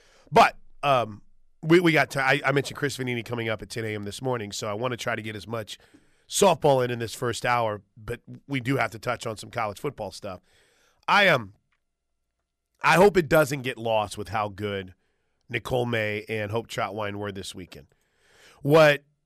But um we we got to, I, I mentioned Chris Vanini coming up at ten A.m. this morning, so I want to try to get as much softball in in this first hour but we do have to touch on some college football stuff i am um, i hope it doesn't get lost with how good nicole may and hope troutwine were this weekend